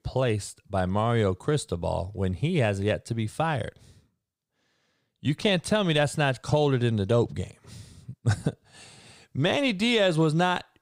by mario cristobal when he has yet to be fired you can't tell me that's not colder than the dope game manny diaz was not